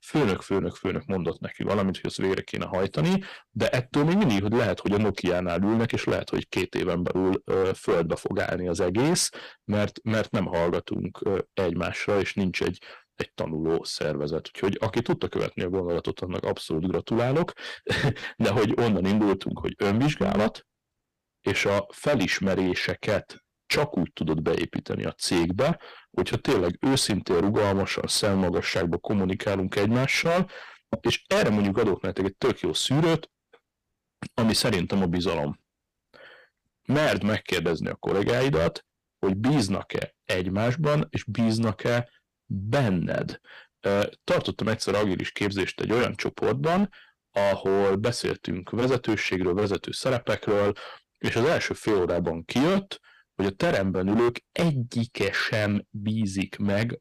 főnök, főnök, főnök mondott neki valamit, hogy azt végre kéne hajtani, de ettől még mindig, hogy lehet, hogy a Nokia-nál ülnek, és lehet, hogy két éven belül földbe fog állni az egész, mert, mert nem hallgatunk egymásra, és nincs egy egy tanuló szervezet. Úgyhogy aki tudta követni a gondolatot, annak abszolút gratulálok, de hogy onnan indultunk, hogy önvizsgálat, és a felismeréseket csak úgy tudod beépíteni a cégbe, hogyha tényleg őszintén, rugalmasan, szemmagasságban kommunikálunk egymással, és erre mondjuk adok nektek egy tök jó szűrőt, ami szerintem a bizalom. Merd megkérdezni a kollégáidat, hogy bíznak-e egymásban, és bíznak-e benned. Tartottam egyszer agilis képzést egy olyan csoportban, ahol beszéltünk vezetőségről, vezető szerepekről, és az első fél órában kijött, hogy a teremben ülők egyike sem bízik meg